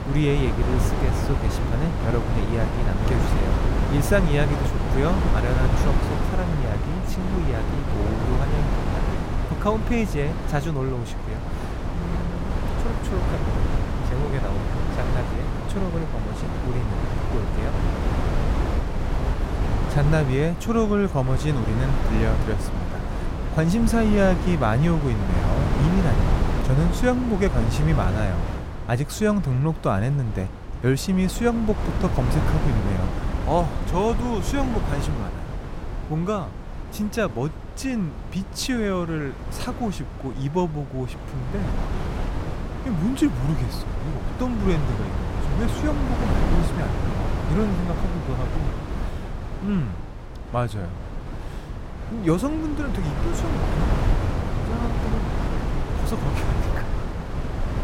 우리의 얘기를 쓰겠소 게시판에 여러분의 이야기 남겨주세요. 일상 이야기도 좋고요 아련한 추억 속 사랑 이야기, 친구 이야기 모두 환영입니다. 북카 홈페이지에 자주 놀러오시고요 음, 초록초록한 노래. 제목에 나오네요. 잔나비의 초록을 거머쥔 우리는 듣고 올게요. 잔나비의 초록을 거머쥔 우리는 들려드렸습니다. 관심사 이야기 많이 오고 있네요. 이미라님. 저는 수영복에 관심이 많아요. 아직 수영 등록도 안 했는데 열심히 수영복부터 검색하고 있네요. 어 저도 수영복 관심 많아요. 뭔가 진짜 멋진 비치웨어를 사고 싶고 입어보고 싶은데 뭔지 모르겠어요. 이거 어떤 브랜드가 있는 거지? 왜 수영복은 알고리즘이 안 나와? 막 이런 생각하기도 하고. 음, 맞아요. 근데 여성분들은 되게 이쁜 수영복 많은 것 같은데? 남자들은, 거서 거기 아닌가?